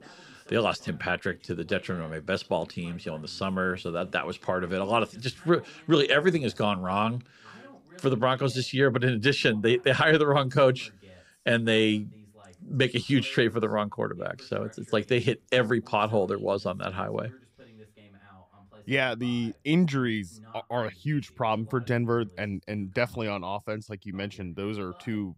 they lost Tim Patrick to the detriment of my best ball teams you know in the summer so that that was part of it a lot of th- just re- really everything has gone wrong for the Broncos this year but in addition they they hire the wrong coach and they make a huge trade for the wrong quarterback so it's it's like they hit every pothole there was on that highway. Yeah, the injuries are a huge problem for Denver and, and definitely on offense. Like you mentioned, those are two